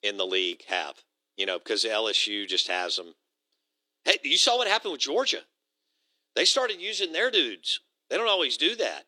in the league have, you know, because LSU just has them. Hey, you saw what happened with Georgia? They started using their dudes. They don't always do that.